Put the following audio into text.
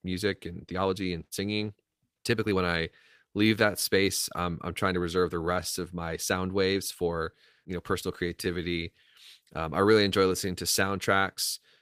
music and theology and singing, typically when I leave that space, um, I'm trying to reserve the rest of my sound waves for you know personal creativity. Um, I really enjoy listening to soundtracks,